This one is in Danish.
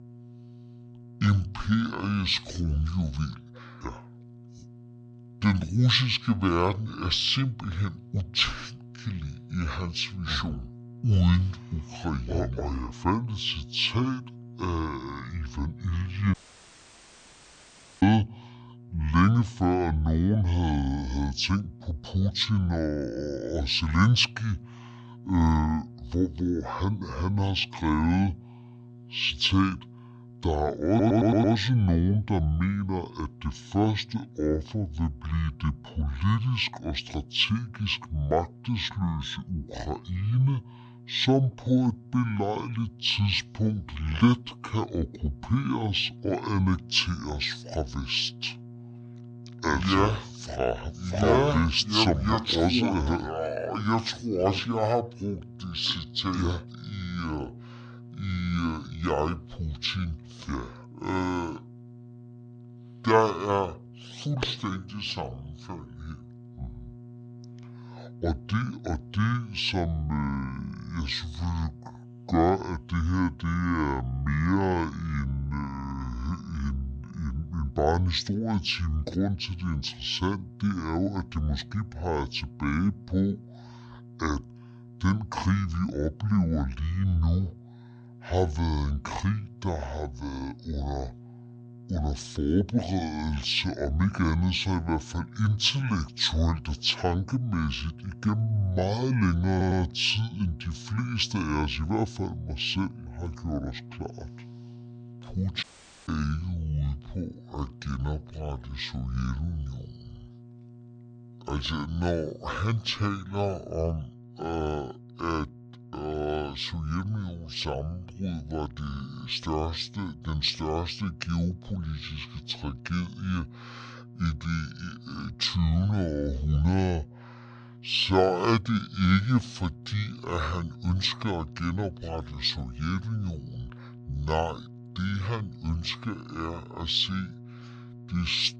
imperiets kronjuvel. Ja. Den russiske verden er simpelthen utænkelig i hans vision mm-hmm. uden Ukraine. Og, og jeg fandt et citat af Ivan Iljen, skrevet længe før, at nogen havde, havde tænkt på Putin og, og Zelensky, øh, hvor, hvor han, han har skrevet, citat, der er også nogen, der mener, at det første offer vil blive det politisk og strategisk magtesløse Ukraine, som på et belejligt tidspunkt let kan okkuperes og annekteres fra vest. Altså, ja, fra fra ja, vest som jeg, jeg tror, også. Det, jeg tror også jeg har brugt det citat ja, i uh, i uh, jeg, Putin. Ja. Uh, der er fuldstændig sammenfald her. Mm-hmm. Og, det, og det som øh, jeg selvfølgelig gør, at det her det er mere en øh, en, en, en en bare en, en grund til at det er interessant, det er jo at det måske peger tilbage på at den krig vi oplever lige nu har været en krig der har været under under forberedelse, om ikke andet så i hvert fald intellektuelt og tankemæssigt, igennem meget længere tid, end de fleste af os, i hvert fald mig selv, har gjort os klart. Putin er ikke ude på at genoprette Sovjetunionen. Altså, når han taler om, at Sovjetunions sammenbrud var det største, den største geopolitiske tragedie i det 20. århundrede, så er det ikke fordi, at han ønsker at genoprette Sovjetunionen. Nej, det han ønsker er at se det